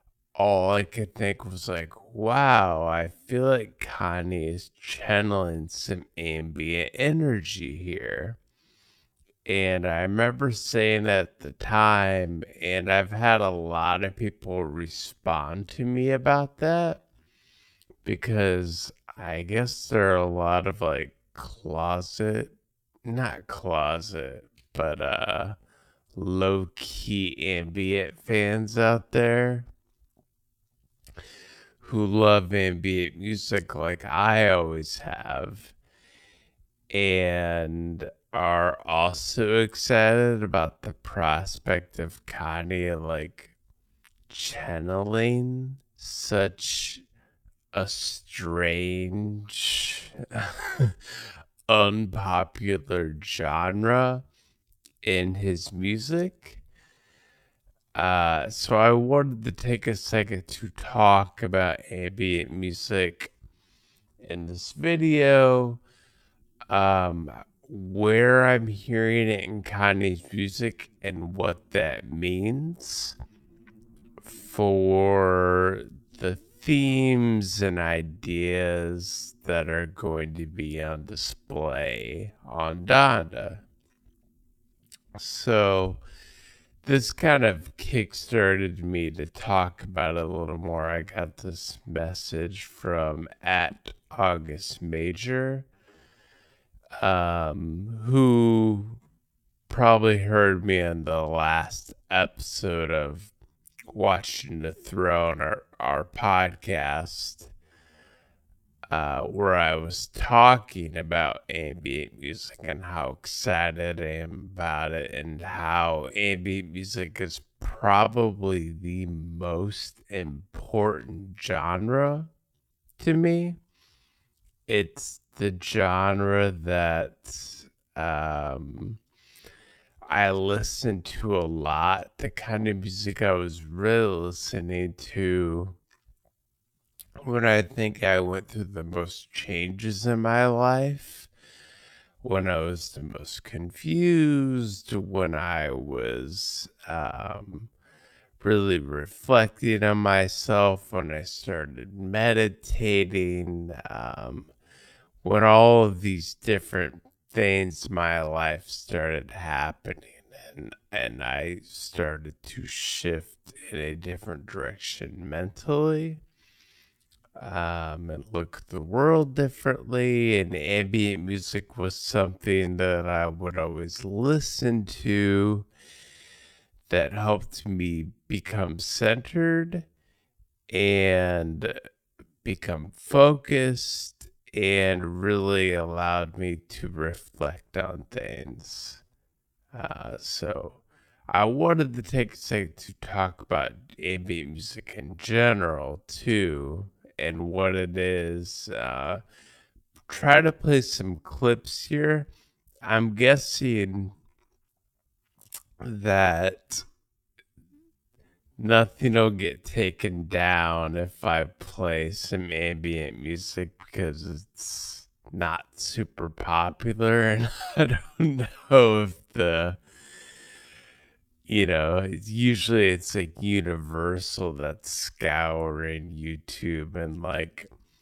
all i could think was like wow i feel like kanye is channeling some ambient energy here and i remember saying at the time and i've had a lot of people respond to me about that because i guess there are a lot of like closet not closet but uh low key ambient fans out there who love ambient music like i always have and are also excited about the prospect of kanye like channeling such a strange unpopular genre in his music uh, so I wanted to take a second to talk about ambient music in this video, um, where I'm hearing it in Kanye's music and what that means for the themes and ideas that are going to be on display on Donda. So this kind of kickstarted me to talk about it a little more. I got this message from At August Major, um, who probably heard me on the last episode of Watching the Throne, our, our podcast. Uh, where I was talking about ambient music and how excited I am about it, and how ambient music is probably the most important genre to me. It's the genre that um, I listen to a lot, the kind of music I was really listening to when I think I went through the most changes in my life, when I was the most confused, when I was um, really reflecting on myself, when I started meditating, um, when all of these different things in my life started happening, and, and I started to shift in a different direction mentally. Um, and look at the world differently. And ambient music was something that I would always listen to that helped me become centered and become focused and really allowed me to reflect on things. Uh, so I wanted to take a second to talk about ambient music in general, too, and what it is. Uh, try to play some clips here. I'm guessing that nothing will get taken down if I play some ambient music because it's not super popular. And I don't know if the. You know, usually it's like Universal that's scouring YouTube and like